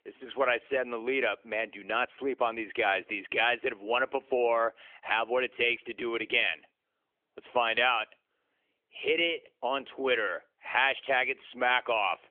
this is what I said in the lead up man do not sleep on these guys these guys that have won it before have what it takes to do it again let's find out hit it on Twitter hashtag it smack off